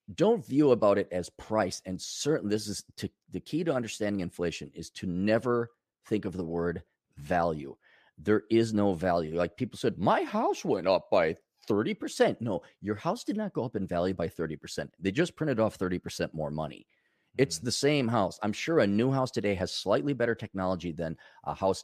don't view about it as price and certainly this is to, the key to understanding inflation is to never think of the word value there is no value like people said my house went up by 30 percent no your house did not go up in value by 30 percent they just printed off 30 percent more money. It's mm-hmm. the same house. I'm sure a new house today has slightly better technology than a house